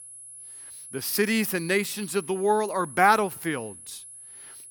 The cities and nations of the world are battlefields